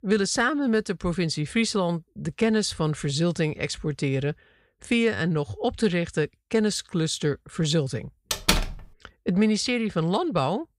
willen samen met de provincie Friesland de kennis van verzilting exporteren via een nog op te richten kenniscluster verzilting. Het Ministerie van Landbouw